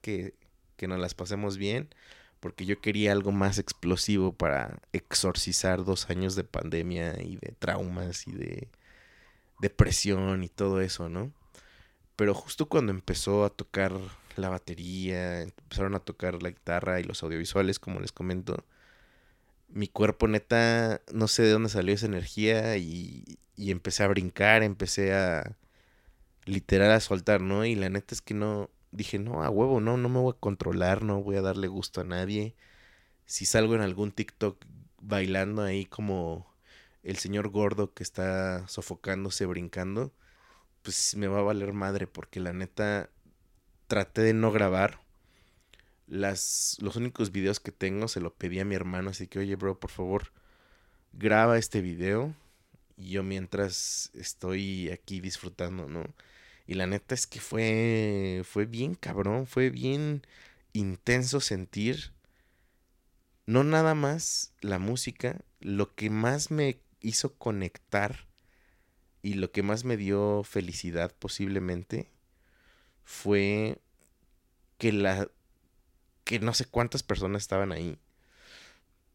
que, que nos las pasemos bien. Porque yo quería algo más explosivo para exorcizar dos años de pandemia y de traumas y de depresión y todo eso, ¿no? Pero justo cuando empezó a tocar la batería, empezaron a tocar la guitarra y los audiovisuales, como les comento, mi cuerpo neta, no sé de dónde salió esa energía y, y empecé a brincar, empecé a literal a soltar, ¿no? Y la neta es que no. Dije, no, a huevo, no, no me voy a controlar, no voy a darle gusto a nadie. Si salgo en algún TikTok bailando ahí como el señor gordo que está sofocándose, brincando, pues me va a valer madre, porque la neta traté de no grabar las, los únicos videos que tengo, se lo pedí a mi hermano, así que, oye, bro, por favor, graba este video y yo mientras estoy aquí disfrutando, ¿no? Y la neta es que fue fue bien cabrón, fue bien intenso sentir no nada más la música, lo que más me hizo conectar y lo que más me dio felicidad posiblemente fue que la que no sé cuántas personas estaban ahí,